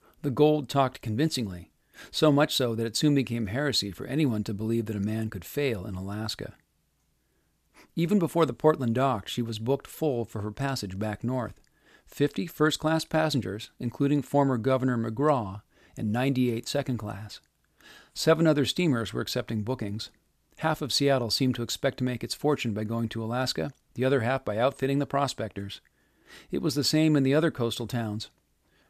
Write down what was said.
The gold talked convincingly, so much so that it soon became heresy for anyone to believe that a man could fail in Alaska. Even before the Portland dock, she was booked full for her passage back north fifty first class passengers, including former governor mcgraw, and ninety eight second class. seven other steamers were accepting bookings. half of seattle seemed to expect to make its fortune by going to alaska, the other half by outfitting the prospectors. it was the same in the other coastal towns.